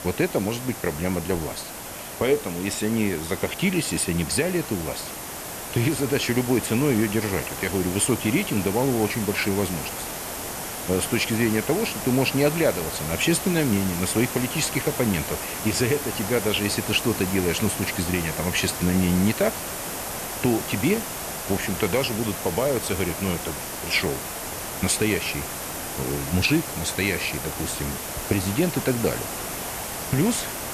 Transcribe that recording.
Вот это может быть проблема для власти. Поэтому, если они закохтились, если они взяли эту власть, то есть задача любой ценой ее держать. Вот я говорю, высокий рейтинг давал его очень большие возможности с точки зрения того, что ты можешь не оглядываться на общественное мнение, на своих политических оппонентов. И за это тебя даже, если ты что-то делаешь, ну, с точки зрения там, общественного мнения не так, то тебе, в общем-то, даже будут побаиваться, говорят, ну, это пришел настоящий мужик, настоящий, допустим, президент и так далее. Плюс